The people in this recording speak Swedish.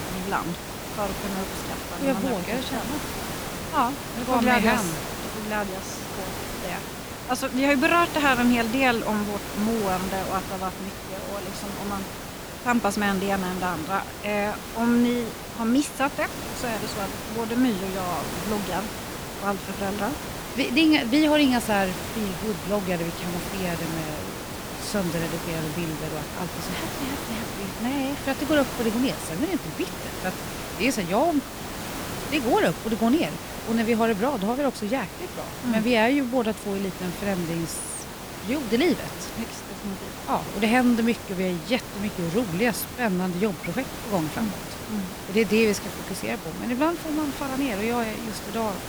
ibland för att kunna uppskatta och när man har Ja, du jag vågar känna. du får glädjas åt det. Alltså, vi har ju berört det här en hel del om vårt mående och att det har varit mycket och, liksom, och man tampas med en det ena än det andra. Eh, om ni har missat det, så är det så att både My och jag bloggar på Allt för föräldrar. Vi, det är inga, vi har inga good bloggar där vi kamouflerar med sönderredigerade bilder och att allt är så happy, happy, happy. Nej, för att det går upp och det går ner. Sen är det inte bittert, för att det, är så här, ja, det går upp och det går ner. Och när vi har det bra, då har vi det också jäkligt bra. Mm. Men vi är ju båda två i en liten förändrings period i livet. X, definitivt. Ja, och det händer mycket och vi har jättemycket roliga, spännande jobbprojekt på gång framåt. Mm. Mm. Och det är det vi ska fokusera på, men ibland får man falla ner och jag är just idag,